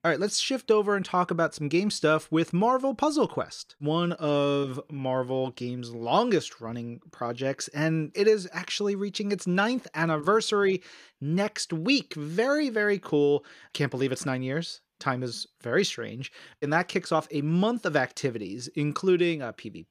All right, let's shift over and talk about some game stuff with Marvel Puzzle Quest, one of Marvel Games' longest running projects. And it is actually reaching its ninth anniversary next week. Very, very cool. Can't believe it's nine years. Time is very strange. And that kicks off a month of activities, including a